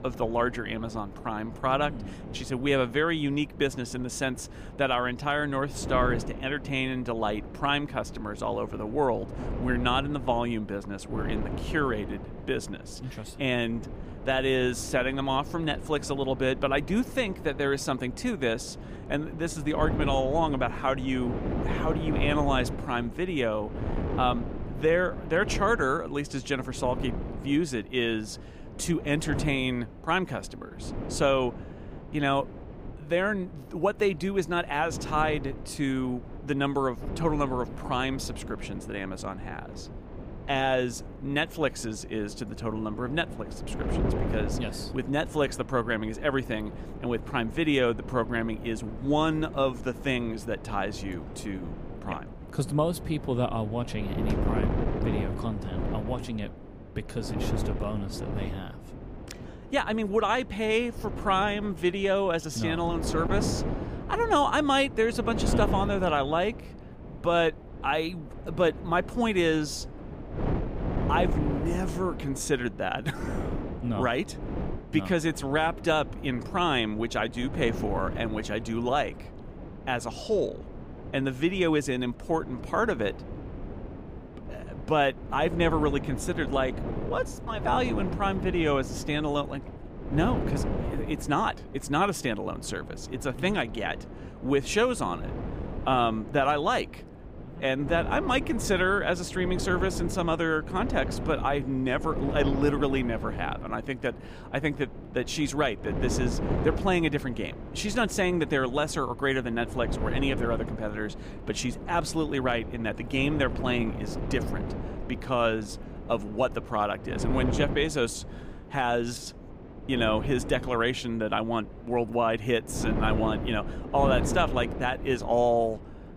of the larger Amazon Prime product. Mm. And she said we have a very unique business in the sense that our entire North Star is to entertain and delight Prime customers all over the world. We're not in the volume business, we're in the curated business. Interesting. And that is setting them off from Netflix a little bit. but I do think that there is something to this and this is the argument all along about how do you how do you analyze prime video um, their, their charter, at least as Jennifer Salke views it is to entertain prime customers. So you know what they do is not as tied to the number of total number of prime subscriptions that Amazon has as netflix's is to the total number of netflix subscriptions because yes. with netflix the programming is everything and with prime video the programming is one of the things that ties you to prime because yeah. most people that are watching any prime video content are watching it because it's just a bonus that they have yeah i mean would i pay for prime video as a standalone no. service i don't know i might there's a bunch of I stuff on they're there they're that like. i like but i but my point is I've never considered that, no. right? Because no. it's wrapped up in Prime, which I do pay for and which I do like as a whole. And the video is an important part of it. But I've never really considered, like, what's my value in Prime Video as a standalone? Like, no, because it's not. It's not a standalone service. It's a thing mm. I get with shows on it um, that I like. Mm-hmm. and that i might consider as a streaming service in some other context but i've never i literally never have and i think that i think that, that she's right that this is they're playing a different game she's not saying that they're lesser or greater than netflix or any of their other competitors but she's absolutely right in that the game they're playing is different because of what the product is and when jeff bezos has you know his declaration that i want worldwide hits and i want you know all that stuff like that is all